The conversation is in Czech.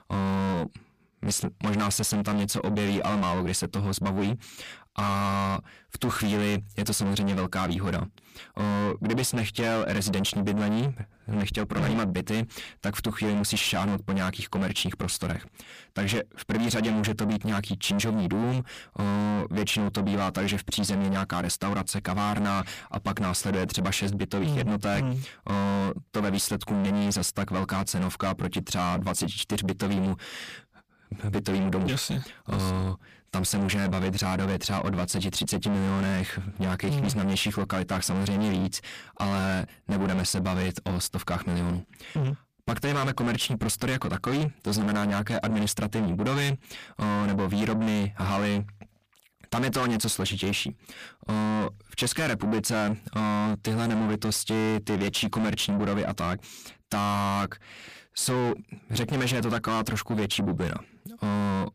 O, mysl, možná se sem tam něco objeví, ale málo kdy se toho zbavují. A v tu chvíli je to samozřejmě velká výhoda. O, kdybys nechtěl rezidenční bydlení nechtěl pronajímat hmm. byty, tak v tu chvíli musíš šáhnout po nějakých komerčních prostorech. Takže v první řadě může to být nějaký činžovní dům, o, většinou to bývá tak, že v přízemí nějaká restaurace, kavárna a pak následuje třeba 6 bytových jednotek. Hmm. O, to ve výsledku není zas tak velká cenovka proti třeba 24 bytovýmu, bytovýmu domu. Jasně. Jasně. O, tam se můžeme bavit řádově třeba o 20-30 milionech, v nějakých mm. významnějších lokalitách samozřejmě víc, ale nebudeme se bavit o stovkách milionů. Mm. Pak tady máme komerční prostor jako takový, to znamená nějaké administrativní budovy o, nebo výrobny, haly. Tam je to něco složitější. O, v České republice o, tyhle nemovitosti, ty větší komerční budovy a tak, tak. Jsou, řekněme, že je to taková trošku větší bublina. O,